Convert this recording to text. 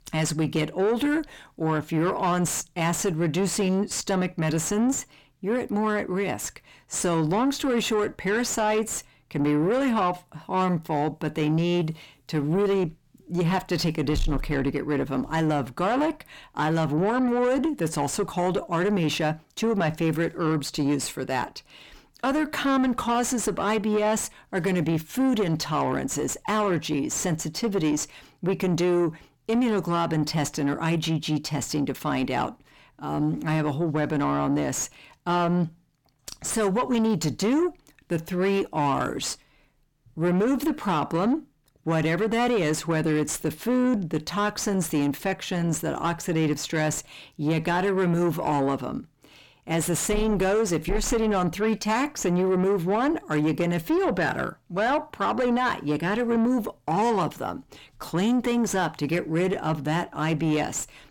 as we get older or if you're on acid reducing stomach medicines you're at more at risk so long story short parasites can be really ho- harmful but they need to really you have to take additional care to get rid of them i love garlic i love wormwood that's also called artemisia two of my favorite herbs to use for that other common causes of IBS are going to be food intolerances, allergies, sensitivities. We can do immunoglobulin testing or IgG testing to find out. Um, I have a whole webinar on this. Um, so what we need to do, the three R's. Remove the problem, whatever that is, whether it's the food, the toxins, the infections, the oxidative stress, you got to remove all of them. As the saying goes, if you're sitting on three tacks and you remove one, are you going to feel better? Well, probably not. You got to remove all of them. Clean things up to get rid of that IBS.